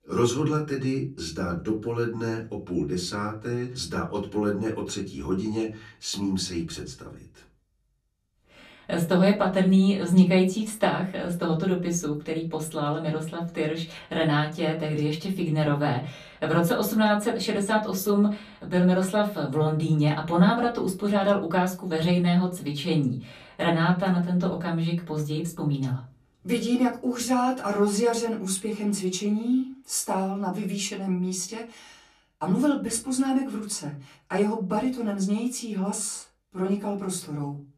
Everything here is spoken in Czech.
Rozhodla tedy, zda dopoledne o půl desáté, zda odpoledne o třetí hodině smím se jí představit. Z toho je patrný vznikající vztah z tohoto dopisu, který poslal Miroslav Tyrš Renátě, tehdy ještě Fignerové. V roce 1868 byl Miroslav v Londýně a po návratu uspořádal ukázku veřejného cvičení. Renáta na tento okamžik později vzpomínala. Vidím, jak uhřát a rozjařen úspěchem cvičení stál na vyvýšeném místě a mluvil bez poznámek v ruce a jeho baritonem znějící hlas pronikal prostorou.